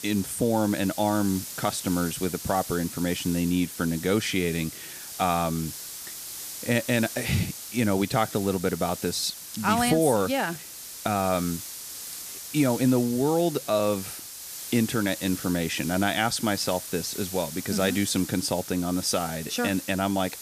inform and arm customers with the proper information they need for negotiating. Um, and, and, you know, we talked a little bit about this before. Answer, yeah. Um, you know, in the world of internet information, and i ask myself this as well, because mm-hmm. i do some consulting on the side, sure. and, and i'm like,